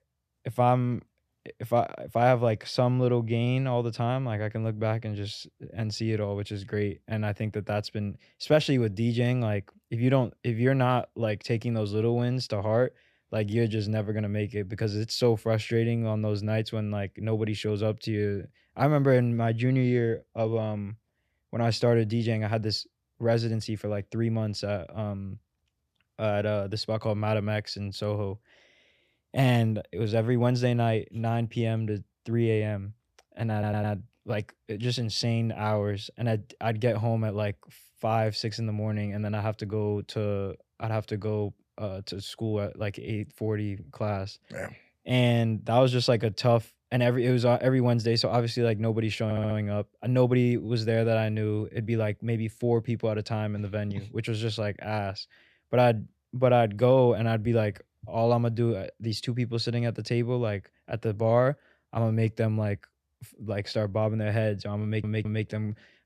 if I'm if I if I have like some little gain all the time, like I can look back and just and see it all, which is great. And I think that that's been especially with DJing. Like if you don't, if you're not like taking those little wins to heart. Like, you're just never gonna make it because it's so frustrating on those nights when, like, nobody shows up to you. I remember in my junior year of um, when I started DJing, I had this residency for like three months at um, at uh, the spot called Madame X in Soho. And it was every Wednesday night, 9 p.m. to 3 a.m. And I would like it just insane hours. And I'd, I'd get home at like five, six in the morning, and then I'd have to go to, I'd have to go uh to school at like 8 40 class Damn. and that was just like a tough and every it was every wednesday so obviously like nobody's showing up nobody was there that i knew it'd be like maybe four people at a time in the venue which was just like ass but i'd but i'd go and i'd be like all i'm gonna do these two people sitting at the table like at the bar i'm gonna make them like like start bobbing their heads or i'm gonna make them